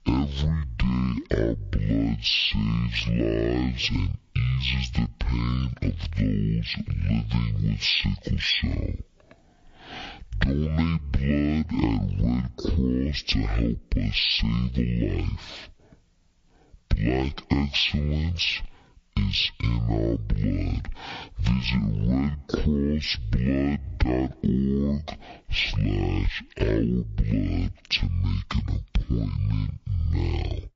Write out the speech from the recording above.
every day our blood saves lives and eases the pain of those living with sickle cell. Donate blood at Red Cross to help us save a life. Black excellence is in our blood visit redcrossblood.org slash ourblood to make an appointment now.